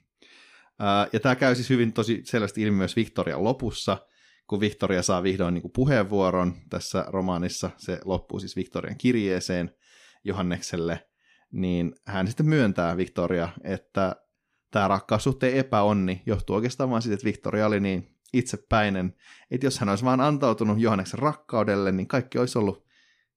Ää, ja tämä käy siis hyvin tosi selvästi ilmi myös Victoria lopussa, kun Victoria saa vihdoin niin kuin puheenvuoron tässä romaanissa, se loppuu siis Victorian kirjeeseen Johannekselle, niin hän sitten myöntää Victoria, että Tämä rakkaussuhteen epäonni johtuu oikeastaan vaan siitä, että Victoria oli niin itsepäinen, että jos hän olisi vaan antautunut Johanneksen rakkaudelle, niin kaikki olisi ollut